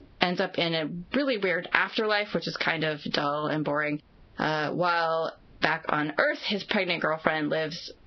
Ends up in a really weird afterlife, which is kind of dull and boring. Uh, while back on Earth, his pregnant girlfriend lives